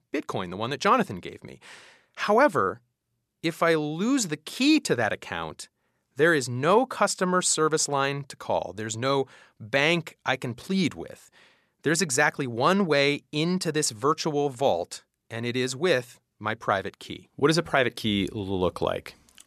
Bitcoin, the one that Jonathan gave me. However, if I lose the key to that account, there is no customer service line to call, there's no bank I can plead with. There's exactly one way into this virtual vault, and it is with my private key. What does a private key look like?